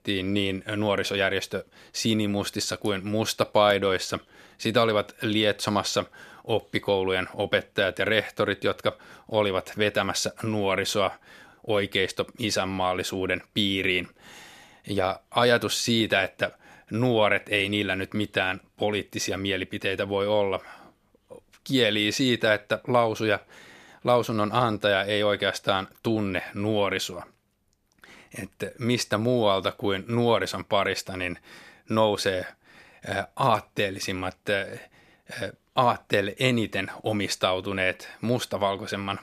niin nuorisojärjestö sinimustissa kuin mustapaidoissa. Sitä olivat lietsomassa oppikoulujen opettajat ja rehtorit, jotka olivat vetämässä nuorisoa oikeisto-isänmaallisuuden piiriin. Ja ajatus siitä, että nuoret ei niillä nyt mitään poliittisia mielipiteitä voi olla, kielii siitä, että lausuja, lausunnon antaja ei oikeastaan tunne nuorisoa. Että mistä muualta kuin nuorison parista niin nousee aatteellisimmat, aatteelle eniten omistautuneet mustavalkoisemman